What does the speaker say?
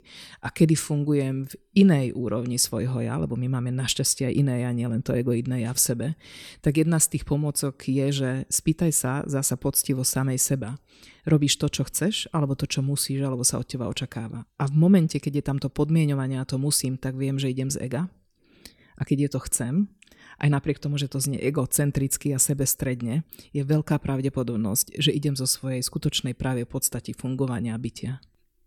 A kedy fungujem v inej úrovni svojho ja, lebo my máme našťastie aj iné ja, nie len to egoidné ja v sebe. Tak jedna z tých pomôcok je, že spýtaj sa za sa poctivo samej seba. Robíš to, čo chceš, alebo to, čo musíš, alebo sa od teba očakáva. A v momente, keď je tam to podmienovanie a to musím, tak viem, že idem z ega. A keď je to chcem, aj napriek tomu, že to znie egocentricky a sebestredne, je veľká pravdepodobnosť, že idem zo svojej skutočnej práve podstaty fungovania a bytia.